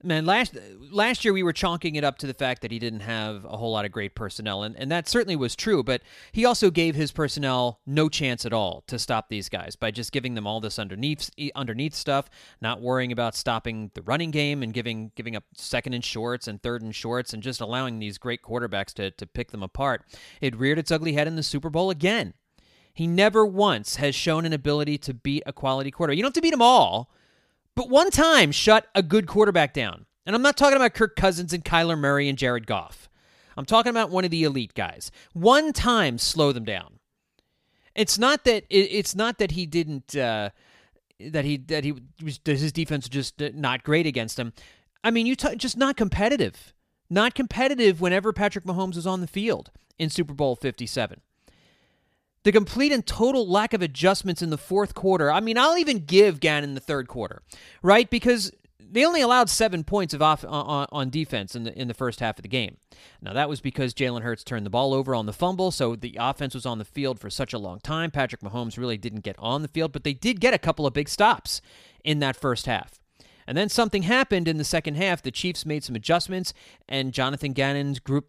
Man, last, last year we were chonking it up to the fact that he didn't have a whole lot of great personnel, and, and that certainly was true. But he also gave his personnel no chance at all to stop these guys by just giving them all this underneath, underneath stuff, not worrying about stopping the running game and giving, giving up second and shorts and third and shorts and just allowing these great quarterbacks to, to pick them apart. It reared its ugly head in the Super Bowl again. He never once has shown an ability to beat a quality quarterback. You don't have to beat them all. But one time, shut a good quarterback down, and I'm not talking about Kirk Cousins and Kyler Murray and Jared Goff. I'm talking about one of the elite guys. One time, slow them down. It's not that it's not that he didn't uh, that he that he his defense was just not great against him. I mean, you talk, just not competitive, not competitive. Whenever Patrick Mahomes was on the field in Super Bowl 57. The complete and total lack of adjustments in the fourth quarter. I mean, I'll even give Gannon the third quarter, right? Because they only allowed seven points of off on defense in the in the first half of the game. Now that was because Jalen Hurts turned the ball over on the fumble, so the offense was on the field for such a long time. Patrick Mahomes really didn't get on the field, but they did get a couple of big stops in that first half. And then something happened in the second half. The Chiefs made some adjustments, and Jonathan Gannon's group